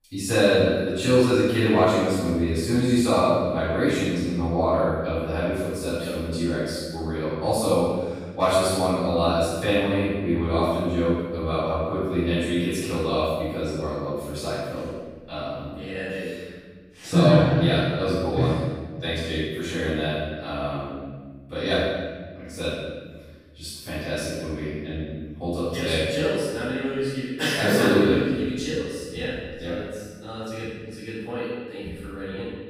he said the chills as a kid watching this movie. As soon as you saw the vibrations in the water of the heavy footsteps yep. from the T Rex, were real. Also, watch this one a lot as a family. We would often joke about how quickly Nedry gets killed off because of our love for Seinfeld. Um, yeah, dude. So yeah, that was a cool one. Thanks, Jake, for sharing that. Um, But yeah, like I said, just a fantastic movie and. Holds up Gives today. Chills. Not many, give you, not many movies give you. chills. Yeah. So yep. that's no. That's a good. That's a good point. Thank you for writing in.